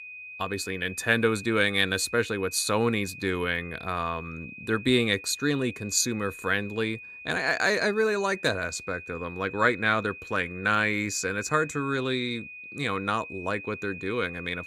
Obviously, Nintendo's doing, and especially what Sony's doing, um, they're being extremely consumer friendly. And I, I, I really like that aspect of them. Like right now, they're playing nice, and it's hard to really you know not like what they're doing i mean